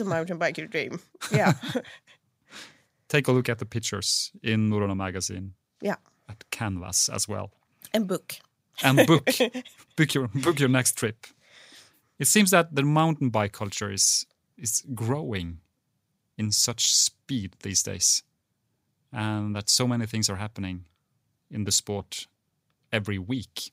a mountain biker's dream. Yeah. Take a look at the pictures in Murano magazine. Yeah at canvas as well and book and book book your book your next trip it seems that the mountain bike culture is is growing in such speed these days and that so many things are happening in the sport every week